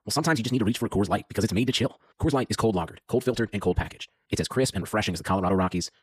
Well, sometimes you just need to reach for a Coors Light because it's made to chill. Coors Light is cold lagered, cold filtered, and cold packaged. It's as crisp and refreshing as the Colorado Rockies.